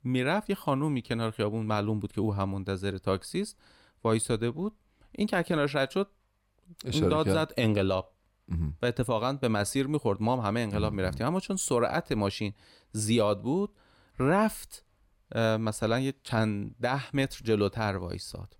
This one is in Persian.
میرفت یه خانومی کنار خیابون معلوم بود که او هم منتظر تاکسی است وایساده بود این که کنارش رد شد داد کرد. زد انقلاب امه. و اتفاقا به مسیر میخورد ما هم همه انقلاب میرفتیم اما چون سرعت ماشین زیاد بود رفت مثلا یه چند ده متر جلوتر وایساد